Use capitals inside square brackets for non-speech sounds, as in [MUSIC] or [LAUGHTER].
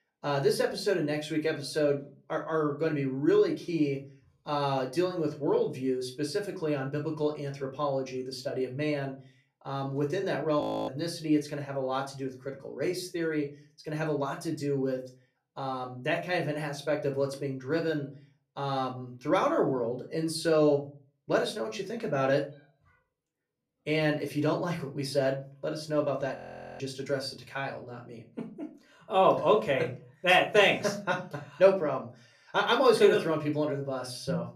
this episode and next week's episode are, are going to be really key, uh, dealing with worldviews, specifically on biblical anthropology, the study of man. Um within that realm ethnicity, it's gonna have a lot to do with critical race theory. It's gonna have a lot to do with um that kind of an aspect of what's being driven um throughout our world. And so let us know what you think about it. And if you don't like what we said, let us know about that Just address it to Kyle, not me. [LAUGHS] oh, okay. [LAUGHS] that thanks. [LAUGHS] no problem. I- I'm always so good the- at throwing people under the bus. So